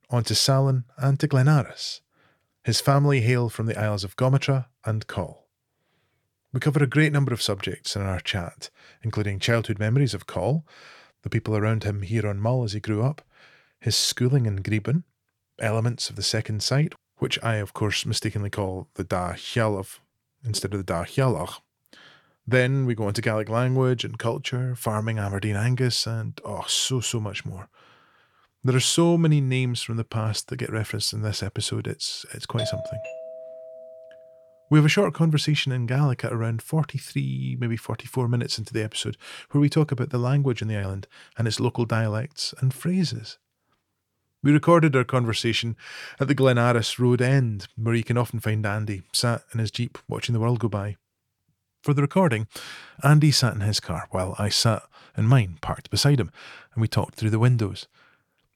on to Salen and to Glenaris. His family hail from the Isles of Gomitra and call. We cover a great number of subjects in our chat, including childhood memories of Col, the people around him here on Mull as he grew up, his schooling in Grieben, elements of the Second Sight, which I, of course, mistakenly call the Da Hjalav, instead of the Da Hjalav. Then we go into Gaelic language and culture, farming Aberdeen Angus, and oh so so much more. There are so many names from the past that get referenced in this episode, it's it's quite something. We have a short conversation in Gaelic at around forty-three, maybe forty-four minutes into the episode, where we talk about the language in the island and its local dialects and phrases. We recorded our conversation at the Glenaris Road End, where you can often find Andy, sat in his Jeep, watching the world go by. For the recording, Andy sat in his car while I sat in mine parked beside him and we talked through the windows.